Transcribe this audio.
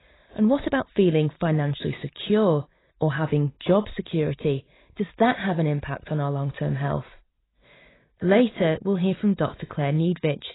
And what about feeling financially secure or having job security? Does that have an impact on our long-term health? Later, we'll hear from Dr. Claire Needvich